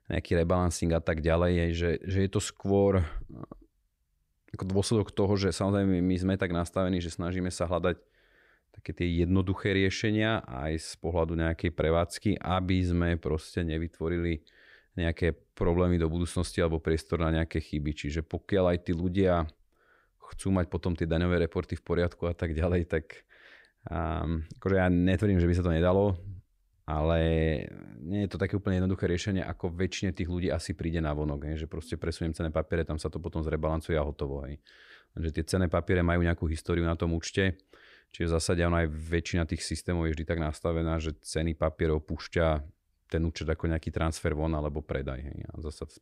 nejaký rebalancing a tak ďalej, že, že, je to skôr ako dôsledok toho, že samozrejme my sme tak nastavení, že snažíme sa hľadať také tie jednoduché riešenia aj z pohľadu nejakej prevádzky, aby sme proste nevytvorili nejaké problémy do budúcnosti alebo priestor na nejaké chyby. Čiže pokiaľ aj tí ľudia chcú mať potom tie daňové reporty v poriadku a tak ďalej, tak um, akože ja netvrdím, že by sa to nedalo, ale nie je to také úplne jednoduché riešenie, ako väčšine tých ľudí asi príde na vonok. Ne? Že proste presuniem cené papiere, tam sa to potom zrebalancuje a hotovo. Hej. Takže tie cené papiere majú nejakú históriu na tom účte, čiže v zásade aj väčšina tých systémov je vždy tak nastavená, že ceny púšťa ten účet ako nejaký transfer von alebo predaj. Ja Zase